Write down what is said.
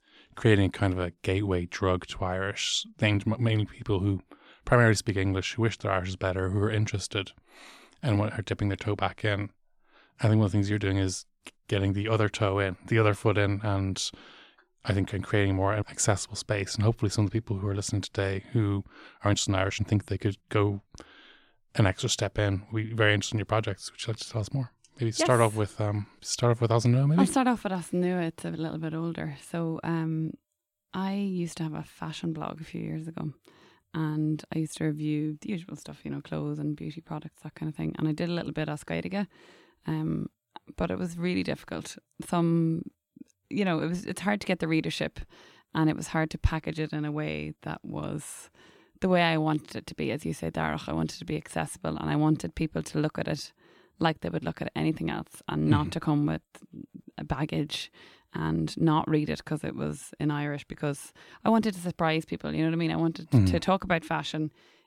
creating kind of a gateway drug to Irish, mainly people who primarily speak English, who wish their Irish is better, who are interested, and are dipping their toe back in. I think one of the things you're doing is getting the other toe in, the other foot in, and I think in creating a more accessible space, and hopefully, some of the people who are listening today who are interested in Irish and think they could go an extra step in, we're very interested in your projects. Would you like to tell us more? Maybe yes. start off with um, start off with us new. I'll start off with us It's a little bit older. So, um, I used to have a fashion blog a few years ago, and I used to review the usual stuff, you know, clothes and beauty products that kind of thing. And I did a little bit of skydiga, um, but it was really difficult. Some you know it was it's hard to get the readership and it was hard to package it in a way that was the way i wanted it to be as you say daragh i wanted it to be accessible and i wanted people to look at it like they would look at anything else and not mm-hmm. to come with a baggage and not read it because it was in irish because i wanted to surprise people you know what i mean i wanted mm-hmm. to, to talk about fashion